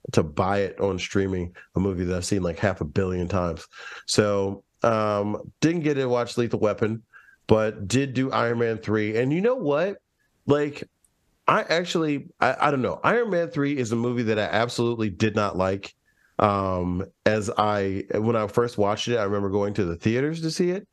to buy it on streaming a movie that I've seen like half a billion times. So um, didn't get to watch Lethal Weapon, but did do Iron Man three. And you know what, like i actually I, I don't know iron man 3 is a movie that i absolutely did not like um as i when i first watched it i remember going to the theaters to see it